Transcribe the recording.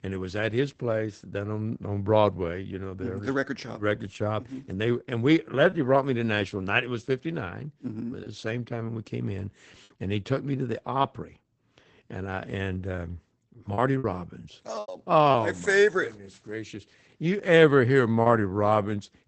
And it was at his place then on, on Broadway, you know the, the record shop. Record shop mm-hmm. and they and we lefty brought me to Nashville night it was 59. Mm-hmm. At the same time when we came in and he took me to the Opry. And I and um, Marty Robbins. Oh. oh my, my favorite goodness gracious you ever hear Marty Robbins?